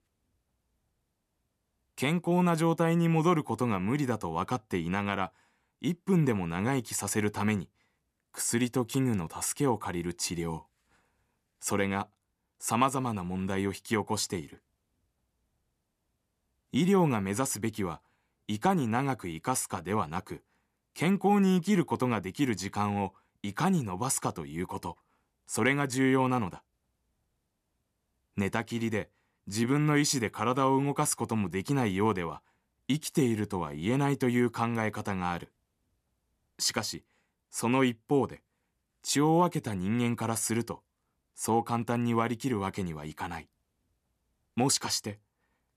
。健康な状態に戻ることが無理だと分かっていながら、一分でも長生きさせるために、薬と器具の助けを借りる治療。それが様々な問題を引き起こしている。医療が目指すべきはいかに長く生かすかではなく、健康に生きることができる時間をいかに伸ばすかということ。それが重要なのだ。寝たきりで自分の意志で体を動かすこともできないようでは生きているとは言えないという考え方がある。しかし、その一方で、血を分けた人間からするとそう簡単に割り切るわけにはいかない。もしかして